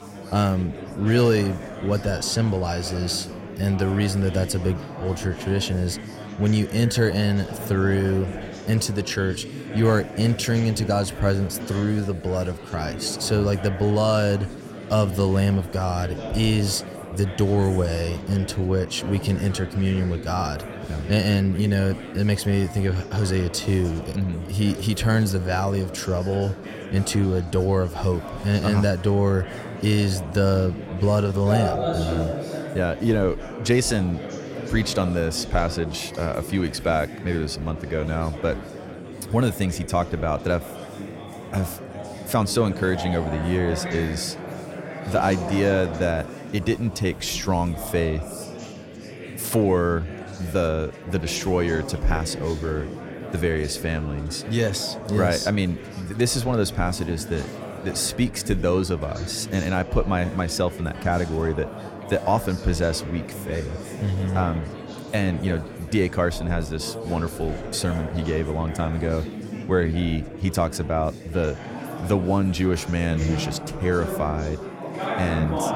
um, really what that symbolizes and the reason that that's a big old church tradition is when you enter in through into the church you are entering into God's presence through the blood of Christ so yeah. like the blood of the lamb of God is the doorway into which we can enter communion with God yeah. and, and you know it makes me think of Hosea 2 mm-hmm. he he turns the valley of trouble into a door of hope and, uh-huh. and that door is the blood of the lamb. Amen. Yeah, you know, Jason preached on this passage uh, a few weeks back, maybe it was a month ago now, but one of the things he talked about that I've I've found so encouraging over the years is the idea that it didn't take strong faith for the the destroyer to pass over the various families. Yes. yes. Right. I mean, th- this is one of those passages that that speaks to those of us and, and I put my, myself in that category that that often possess weak faith. Mm-hmm. Um, and, you know, DA Carson has this wonderful sermon that he gave a long time ago where he he talks about the the one Jewish man who's just terrified and